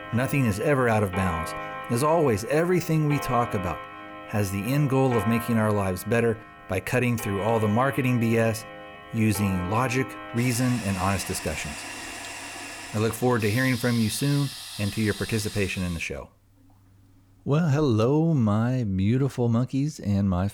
Nothing is ever out of bounds. As always, everything we talk about has the end goal of making our lives better by cutting through all the marketing BS using logic, reason, and honest discussions. I look forward to hearing from you soon and to your participation in the show. Well, hello, my beautiful monkeys and my